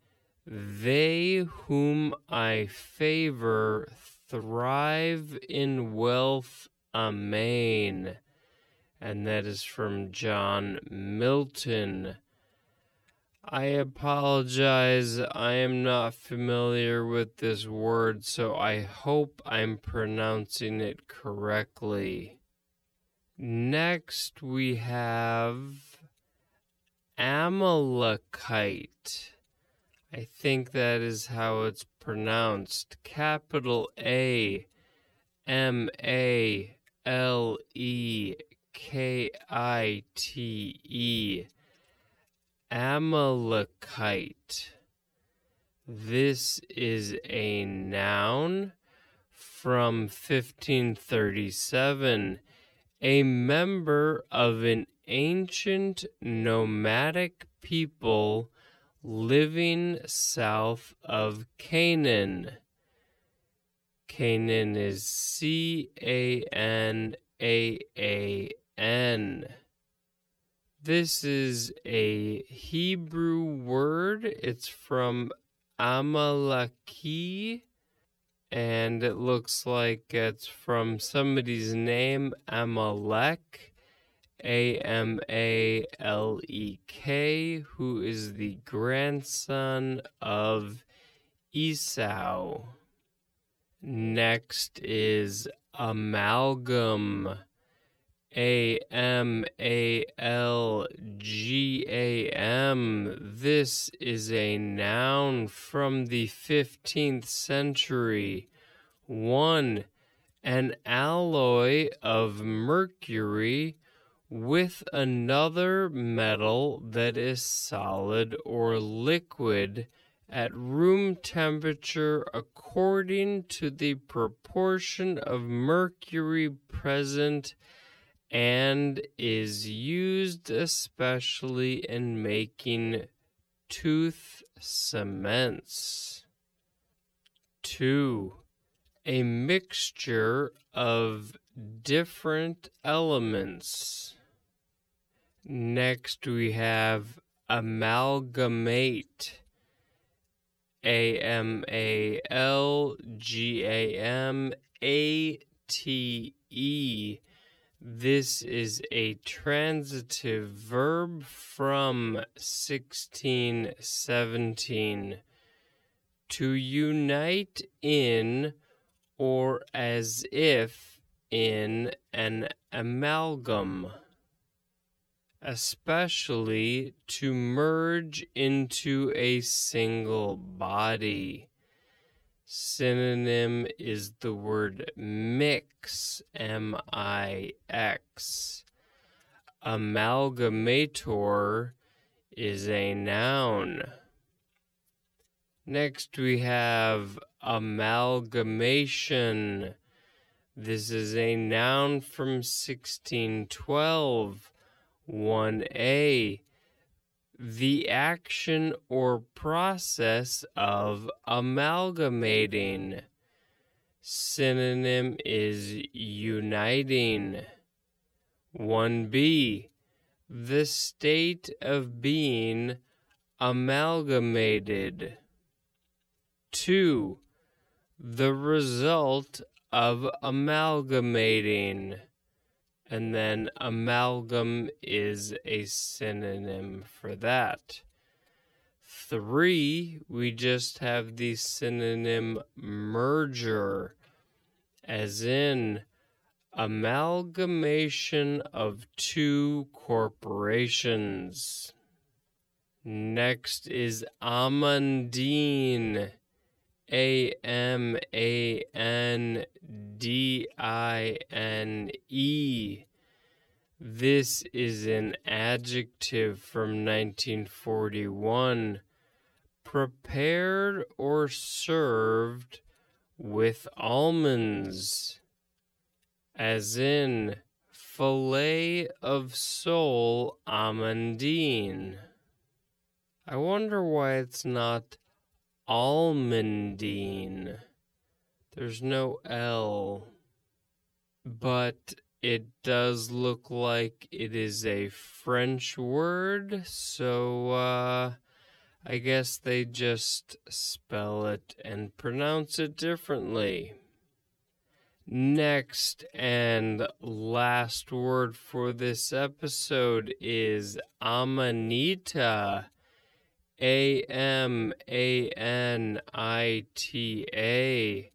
they whom I favor thrive in wealth amain. And that is from John Milton. I apologize, I am not familiar with this word, so I hope I'm pronouncing it correctly. Next, we have Amalekite. I think that is how it's pronounced. Capital A. M A L E K I T E, Amalekite. This is a noun from 1537, a member of an ancient nomadic people living south of Canaan. Canaan is C A N A A N. This is a Hebrew word. It's from Amaleki, and it looks like it's from somebody's name, Amalek, A M A L E K, who is the grandson of Esau. Next is amalgam. A M A L G A M. This is a noun from the 15th century. 1. An alloy of mercury with another metal that is solid or liquid at room temperature according to the proportion of mercury present and is used especially in making tooth cements. 2. A mixture of different elements. Next we have amalgamate. A M A L G A M A T E. This is a transitive verb from 1617. To unite in or as if in an amalgam. Especially to merge into a single body. Synonym is the word mix, M I X. Amalgamator is a noun. Next we have amalgamation. This is a noun from 1612. 1 A. The action or process of amalgamating. Synonym is uniting. 1b. The state of being amalgamated. 2. The result of amalgamating. And then amalgam is a synonym for that. 3. We just have the synonym merger, as in amalgamation of two corporations. Next is Amandine. A M A N D I N E. This is an adjective from 1941. Prepared or served with almonds. As in, fillet of sole amandine. I wonder why it's not almondine. There's no L. But it does look like it is a French word, so uh, I guess they just spell it and pronounce it differently. Next and last word for this episode is amanita. A M A N I T A